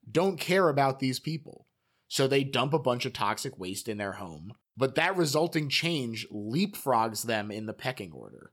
don't care about these people. So they dump a bunch of toxic waste in their home, but that resulting change leapfrogs them in the pecking order.